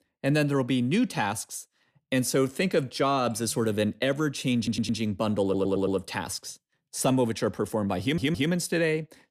and then there will be new tasks. And so, think of jobs as sort of an ever-changing bundle of tasks, some of which are performed by humans today,